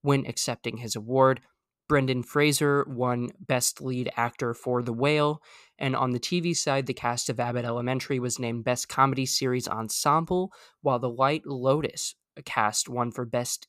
when accepting his award. Brendan Fraser won Best Lead Actor for The Whale, and on the TV side, the cast of Abbott Elementary was named Best Comedy Series Ensemble, while the White Lotus a cast won for Best